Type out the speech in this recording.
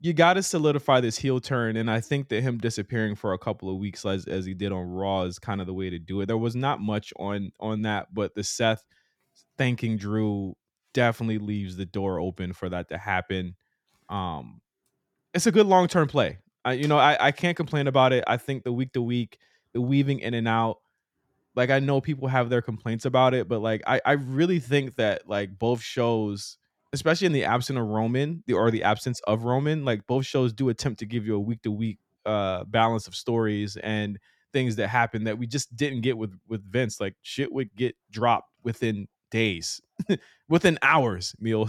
you got to solidify this heel turn and i think that him disappearing for a couple of weeks as as he did on raw is kind of the way to do it there was not much on on that but the seth thanking drew definitely leaves the door open for that to happen um it's a good long-term play I, you know, I, I can't complain about it. I think the week to week, the weaving in and out, like I know people have their complaints about it, but like I, I really think that like both shows, especially in the absence of Roman, the or the absence of Roman, like both shows do attempt to give you a week to week uh balance of stories and things that happen that we just didn't get with with Vince. Like shit would get dropped within days, within hours,